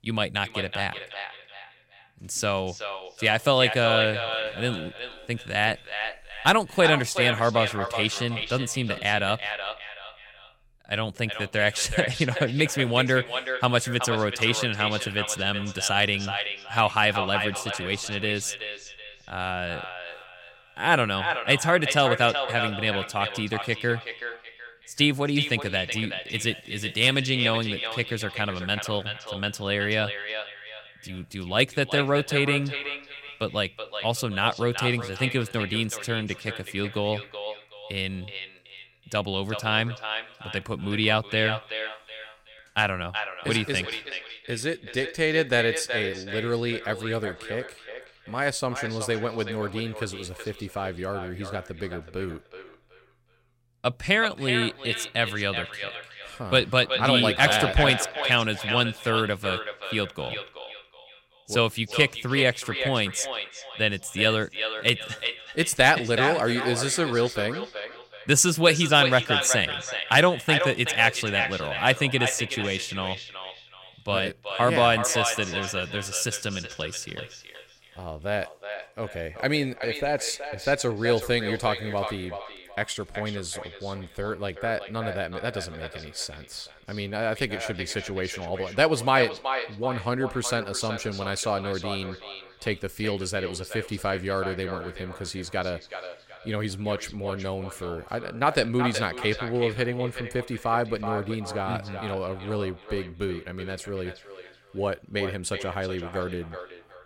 you might not get it back. And so, see, so yeah, I felt like uh, I didn't think that. I don't quite understand Harbaugh's rotation. It doesn't seem to add up i don't think that they're actually, you know, it makes me wonder how much of it's a rotation and how much of it's them deciding how high of a leverage situation it is. Uh, i don't know. it's hard to tell without having been able to talk to either kicker. steve, what do you think of that? Do you, is it is it damaging knowing that kickers are kind of a mental? it's a mental area. do you, do you like that they're rotating, but like also not rotating? because i think it was nordine's turn to kick a field goal in double overtime but they put moody out there i don't know what is, do you is, think is it dictated that it's a literally every other kick my assumption was they went with nordine because it was a 55 yarder he's got the bigger boot apparently it's every other kick huh. but, but i the don't like extra that. points that... count as one third of a field goal well, so if you kick three extra points then it's the other it... it's that literal are you is this a real thing this is what he's on record saying I don't think that it's actually that literal. I think it is situational, but, but Harbaugh yeah. insists that there's a there's a system in place here. Oh, that okay. I mean, if that's if that's a real thing, you're talking about the extra point is one third like that. None of that that doesn't make any sense. I mean, I think it should be situational. all the way. that was my 100% assumption when I saw Nordine take the field is that it was a 55 yarder. They went with him because he's got a you know he's much more known for not that moody's not capable of hitting one from 55 but nordine's got mm-hmm. you know a really big boot i mean that's really what made him such a highly regarded